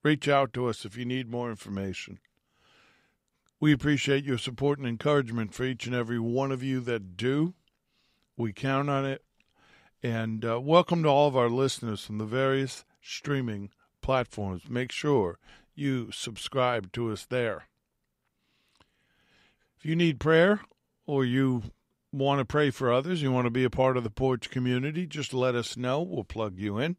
Reach out to us if you need more information. We appreciate your support and encouragement for each and every one of you that do. We count on it. And uh, welcome to all of our listeners from the various streaming platforms. Make sure you subscribe to us there. If you need prayer or you Want to pray for others? You want to be a part of the porch community? Just let us know. We'll plug you in.